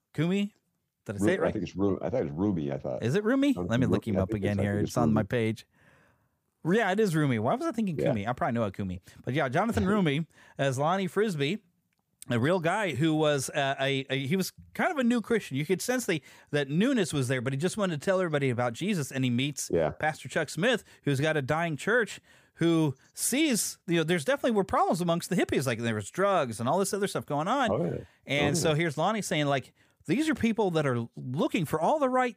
Kumi. That's it, right? I think it's Rumi. I thought it was Ruby. I thought is it Ruby? Let me look Rumi. him up again it's, here. It's, it's on Rumi. my page. Yeah, it is Ruby. Why was I thinking yeah. Kumi? I probably know a Kumi, but yeah, Jonathan Ruby as Lonnie Frisbee. A real guy who was uh, a—he a, was kind of a new Christian. You could sense the that newness was there, but he just wanted to tell everybody about Jesus. And he meets yeah. Pastor Chuck Smith, who's got a dying church, who sees—you know—there's definitely were problems amongst the hippies, like there was drugs and all this other stuff going on. Oh, yeah. And oh, yeah. so here's Lonnie saying, like, these are people that are looking for all the